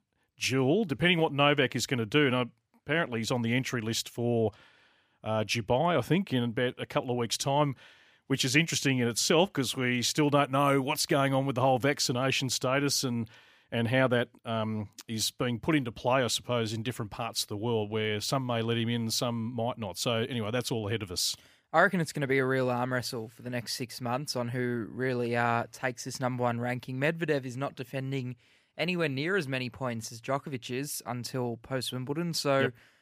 duel, depending what Novak is going to do, and apparently he's on the entry list for uh, Dubai, I think, in about a couple of weeks' time, which is interesting in itself because we still don't know what's going on with the whole vaccination status and. And how that um, is being put into play, I suppose, in different parts of the world where some may let him in, some might not. So, anyway, that's all ahead of us. I reckon it's going to be a real arm wrestle for the next six months on who really uh, takes this number one ranking. Medvedev is not defending anywhere near as many points as Djokovic is until post Wimbledon. So, yep.